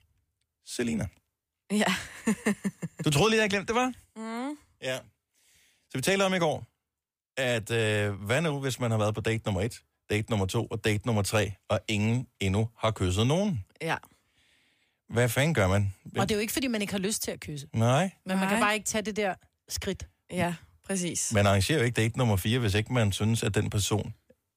Selina. Ja. du troede lige, at jeg glemte det, var? Mm. Ja. Så vi taler om i går... At øh, hvad nu, hvis man har været på date nummer 1, date nummer 2 og date nummer 3, og ingen endnu har kysset nogen? Ja. Hvad fanden gør man? Og det er jo ikke, fordi man ikke har lyst til at kysse. Nej. Men Nej. man kan bare ikke tage det der skridt. Ja, præcis. Man arrangerer jo ikke date nummer 4, hvis ikke man synes, at den person